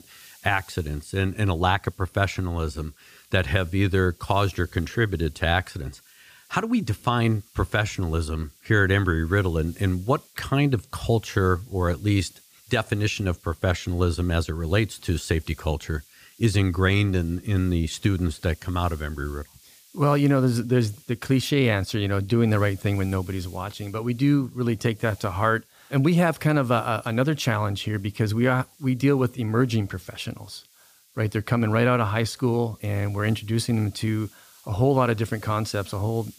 accidents and, and a lack of professionalism that have either caused or contributed to accidents. How do we define professionalism here at Embry Riddle and, and what kind of culture, or at least? definition of professionalism as it relates to safety culture is ingrained in in the students that come out of Embry-Riddle. Well, you know there's there's the cliche answer, you know, doing the right thing when nobody's watching, but we do really take that to heart. And we have kind of a, a, another challenge here because we are, we deal with emerging professionals, right? They're coming right out of high school and we're introducing them to a whole lot of different concepts, a whole